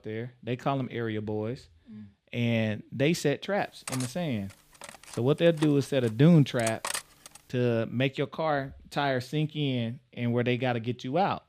there. They call them area boys. Mm-hmm. And they set traps in the sand. So what they'll do is set a dune trap to make your car tire sink in and where they got to get you out.